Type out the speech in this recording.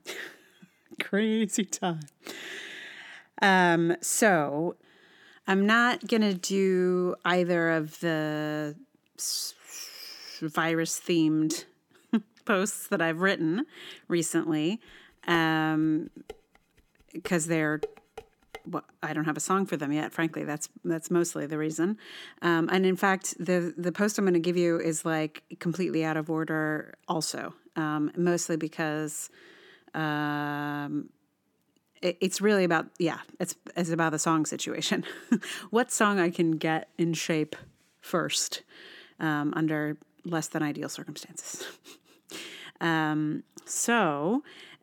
crazy time um so i'm not going to do either of the virus themed posts that i've written recently um cuz they're well, I don't have a song for them yet, frankly, that's that's mostly the reason. Um, and in fact the the post I'm gonna give you is like completely out of order also, um, mostly because um, it, it's really about, yeah, it's', it's about the song situation. what song I can get in shape first um, under less than ideal circumstances? um, so.